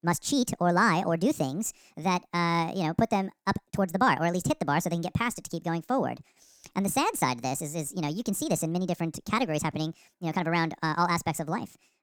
must cheat or lie or do things that uh, you know put them up towards the bar or at least hit the bar so they can get past it to keep going forward. And the sad side of this is is you know you can see this in many different categories happening, you know, kind of around uh, all aspects of life.